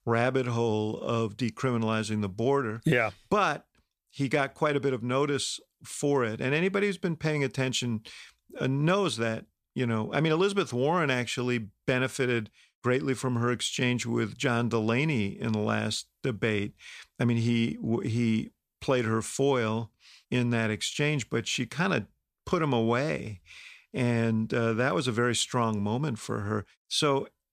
rabbit hole of decriminalizing the border. Yeah. But he got quite a bit of notice for it and anybody who's been paying attention knows that, you know. I mean, Elizabeth Warren actually benefited greatly from her exchange with John Delaney in the last debate. I mean, he he played her foil in that exchange, but she kind of put him away and uh, that was a very strong moment for her so